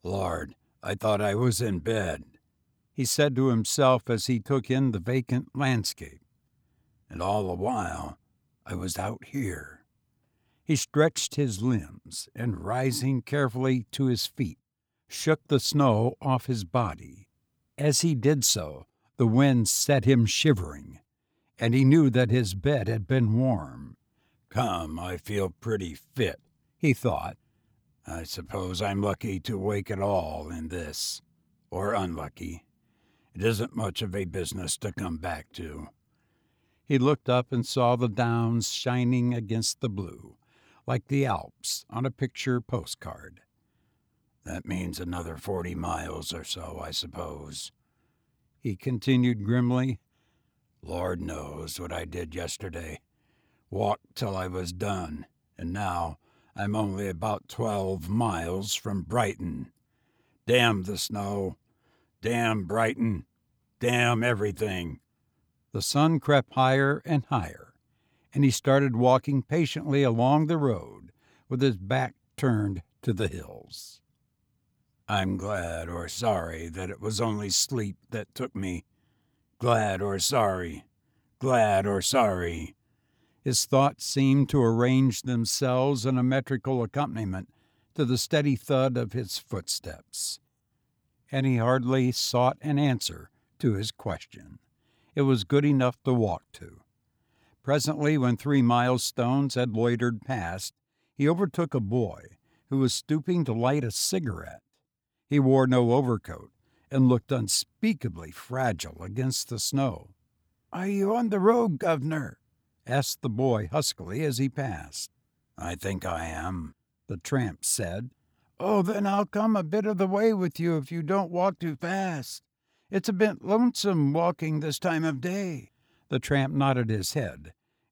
Lord, I thought I was in bed, he said to himself as he took in the vacant landscape. And all the while, I was out here. He stretched his limbs, and rising carefully to his feet, shook the snow off his body as he did so the wind set him shivering and he knew that his bed had been warm come i feel pretty fit he thought i suppose i'm lucky to wake at all in this or unlucky it isn't much of a business to come back to. he looked up and saw the downs shining against the blue like the alps on a picture postcard. That means another forty miles or so, I suppose. He continued grimly. Lord knows what I did yesterday. Walked till I was done, and now I'm only about twelve miles from Brighton. Damn the snow. Damn Brighton. Damn everything. The sun crept higher and higher, and he started walking patiently along the road with his back turned to the hills. I'm glad or sorry that it was only sleep that took me. Glad or sorry. Glad or sorry. His thoughts seemed to arrange themselves in a metrical accompaniment to the steady thud of his footsteps. And he hardly sought an answer to his question. It was good enough to walk to. Presently, when three milestones had loitered past, he overtook a boy who was stooping to light a cigarette. He wore no overcoat, and looked unspeakably fragile against the snow. Are you on the road, Governor? asked the boy huskily as he passed. I think I am, the tramp said. Oh, then I'll come a bit of the way with you if you don't walk too fast. It's a bit lonesome walking this time of day. The tramp nodded his head,